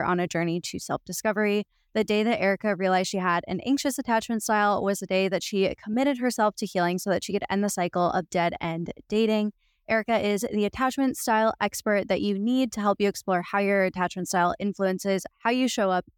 on a journey to self discovery. The day that Erica realized she had an anxious attachment style was the day that she committed herself to healing so that she could end the cycle of dead end dating. Erica is the attachment style expert that you need to help you explore how your attachment style influences how you show up